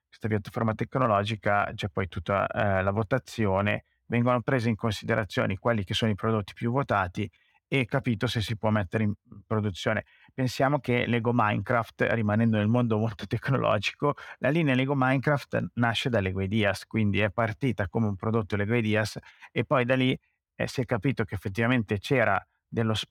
questa piattaforma tecnologica, c'è cioè poi tutta eh, la votazione, vengono prese in considerazione quelli che sono i prodotti più votati e capito se si può mettere in produzione pensiamo che LEGO Minecraft rimanendo nel mondo molto tecnologico la linea LEGO Minecraft nasce da LEGO Ideas quindi è partita come un prodotto LEGO Ideas e poi da lì eh, si è capito che effettivamente c'era dello